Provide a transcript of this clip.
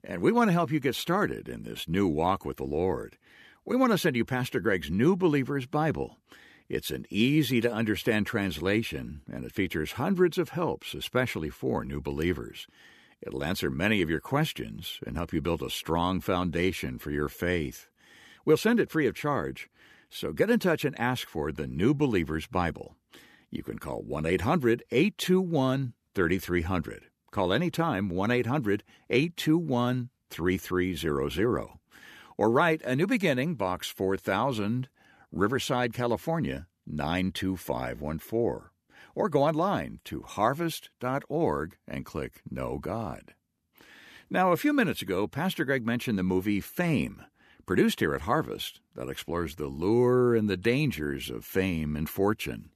And we want to help you get started in this new walk with the Lord. We want to send you Pastor Greg's New Believers Bible. It's an easy to understand translation, and it features hundreds of helps, especially for new believers. It'll answer many of your questions and help you build a strong foundation for your faith. We'll send it free of charge so get in touch and ask for the new believers bible you can call 1-800-821-3300 call any time 1-800-821-3300 or write a new beginning box 4000 riverside california 92514 or go online to harvest.org and click no god now a few minutes ago pastor greg mentioned the movie fame Produced here at Harvest, that explores the lure and the dangers of fame and fortune.